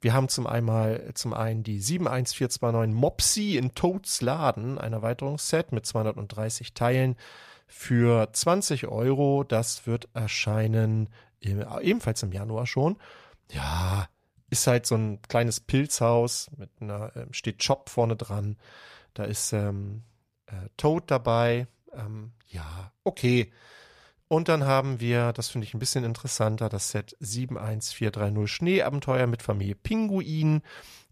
wir haben zum einen Einmal, zum Einmal die 71429 Mopsy in Totes Laden, ein Erweiterungsset mit 230 Teilen für 20 Euro, das wird erscheinen ebenfalls im Januar schon. Ja, ist halt so ein kleines Pilzhaus mit einer steht Chop vorne dran. Da ist ähm, äh, Toad dabei. Ähm, ja, okay. Und dann haben wir, das finde ich ein bisschen interessanter, das Set 71430 Schneeabenteuer mit Familie Pinguin.